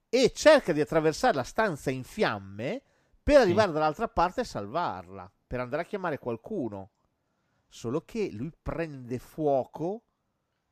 e cerca di attraversare la stanza in fiamme per sì. arrivare dall'altra parte e salvarla, per andare a chiamare qualcuno. Solo che lui prende fuoco